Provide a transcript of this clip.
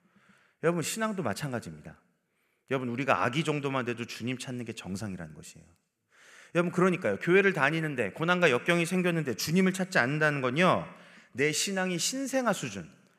신앙도 마찬가지입니다. 여러분, 우리가 아기 정도만 돼도 주님 찾는 게 정상이라는 것이에요. 여러분, 그러니까요. 교회를 다니는데 고난과 역경이 생겼는데 주님을 찾지 않는다는 건요. 내 신앙이 신생아 수준,